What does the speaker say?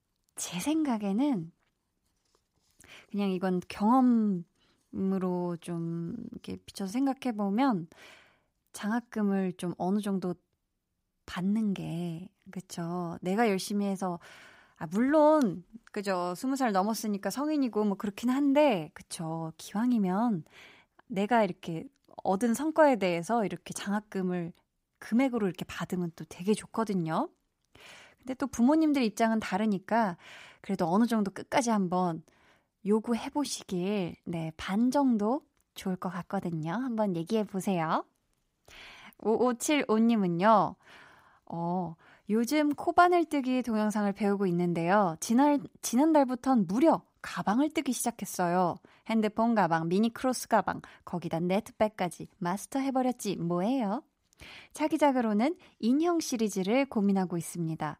제 생각에는 그냥 이건 경험으로 좀 이렇게 비춰서 생각해보면 장학금을 좀 어느 정도 받는 게, 그쵸. 내가 열심히 해서, 아, 물론, 그죠. 스무 살 넘었으니까 성인이고, 뭐, 그렇긴 한데, 그쵸. 기왕이면 내가 이렇게 얻은 성과에 대해서 이렇게 장학금을 금액으로 이렇게 받으면 또 되게 좋거든요. 근데 또 부모님들 입장은 다르니까, 그래도 어느 정도 끝까지 한번 요구해 보시길, 네, 반 정도 좋을 것 같거든요. 한번 얘기해 보세요. 5575님은요. 어~ 요즘 코바늘뜨기 동영상을 배우고 있는데요 지난 지난달부터 무려 가방을 뜨기 시작했어요 핸드폰 가방 미니크로스 가방 거기다 네트백까지 마스터 해버렸지 뭐예요 차기작으로는 인형 시리즈를 고민하고 있습니다